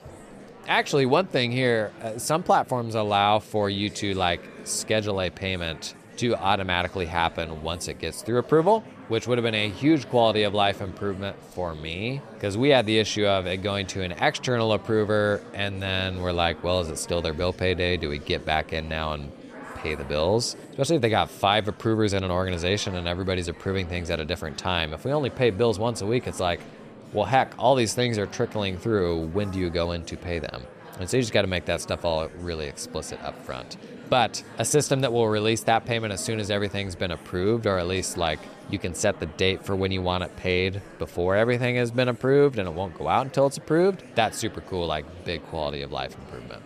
actually one thing here uh, some platforms allow for you to like schedule a payment to automatically happen once it gets through approval which would have been a huge quality of life improvement for me. Because we had the issue of it going to an external approver, and then we're like, well, is it still their bill pay day? Do we get back in now and pay the bills? Especially if they got five approvers in an organization and everybody's approving things at a different time. If we only pay bills once a week, it's like, well, heck, all these things are trickling through. When do you go in to pay them? And so you just got to make that stuff all really explicit upfront, but a system that will release that payment as soon as everything's been approved, or at least like you can set the date for when you want it paid before everything has been approved and it won't go out until it's approved. That's super cool. Like big quality of life improvement.